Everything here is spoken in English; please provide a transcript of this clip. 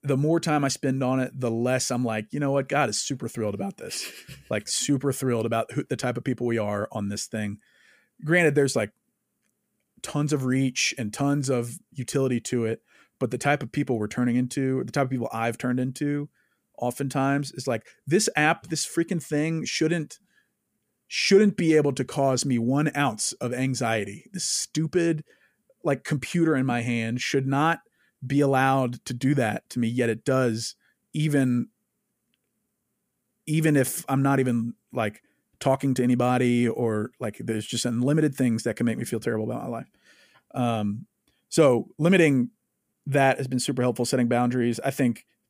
the more time i spend on it the less i'm like you know what god is super thrilled about this like super thrilled about who, the type of people we are on this thing granted there's like tons of reach and tons of utility to it but the type of people we're turning into the type of people i've turned into oftentimes is like this app this freaking thing shouldn't shouldn't be able to cause me one ounce of anxiety this stupid like computer in my hand should not be allowed to do that to me yet it does even even if I'm not even like talking to anybody or like there's just unlimited things that can make me feel terrible about my life um, so limiting that has been super helpful setting boundaries I think